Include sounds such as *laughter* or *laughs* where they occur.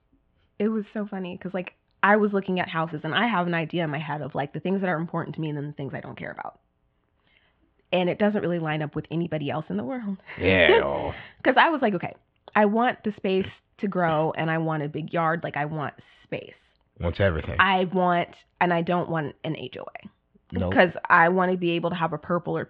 it was so funny because, like, I was looking at houses and I have an idea in my head of, like, the things that are important to me and then the things I don't care about. And it doesn't really line up with anybody else in the world. Yeah. Because *laughs* I was like, okay. I want the space to grow, and I want a big yard. Like I want space. It wants everything. I want, and I don't want an HOA, because nope. I want to be able to have a purple or